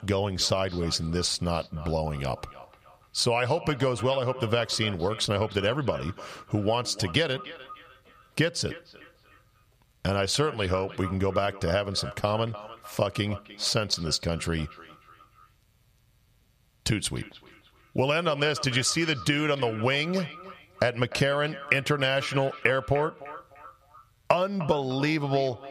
going sideways and this not blowing up. So I hope it goes well. I hope the vaccine works. And I hope that everybody who wants to get it gets it. And I certainly hope we can go back to having some common fucking sense in this country. Tootsweet. We'll end on this. Did you see the dude on the wing at McCarran International Airport? Unbelievable